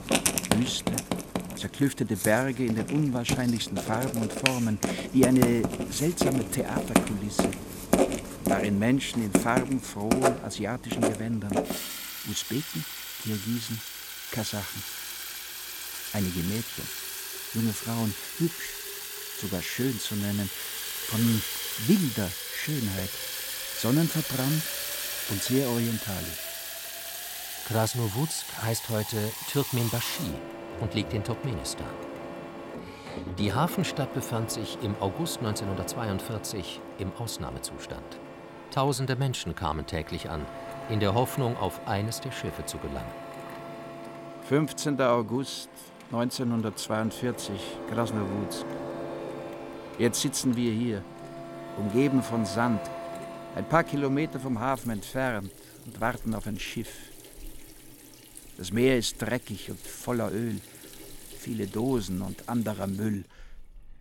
Wüste, zerklüftete Berge in den unwahrscheinlichsten Farben und Formen, wie eine seltsame Theaterkulisse. Und darin Menschen in farbenfrohen asiatischen Gewändern. Usbeken, Kirgisen, Kasachen. Einige Mädchen, junge Frauen, hübsch sogar schön zu nennen von wilder schönheit sonnenverbrannt und sehr orientalisch Krasnowutsk heißt heute Turkmenbashi und liegt in Turkmenistan Die Hafenstadt befand sich im August 1942 im Ausnahmezustand tausende menschen kamen täglich an in der hoffnung auf eines der schiffe zu gelangen 15. August 1942 Krasnowutsk Jetzt sitzen wir hier, umgeben von Sand, ein paar Kilometer vom Hafen entfernt, und warten auf ein Schiff. Das Meer ist dreckig und voller Öl, viele Dosen und anderer Müll,